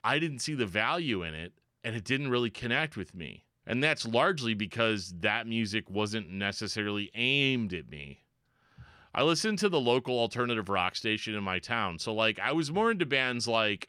I didn't see the value in it and it didn't really connect with me. And that's largely because that music wasn't necessarily aimed at me. I listened to the local alternative rock station in my town. So, like, I was more into bands like